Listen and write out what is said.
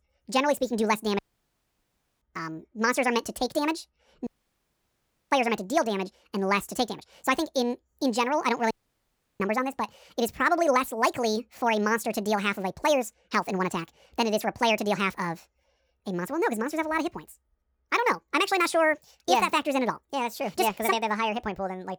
generally speaking, do less damage um, monsters are meant to take damage, not players are meant to deal damage and less to take damage. So I think in in general, I don't really numbers on this, but it is probably less likely for a monster to deal half of a player's health in one attack than it is for a player to deal half of a monster. Well, no, because monsters have a lot of hit points. I don't know. I'm actually not sure if yeah. that factors in at all. Yeah, that's true. Just yeah, because if they have a higher hit point pool, than, then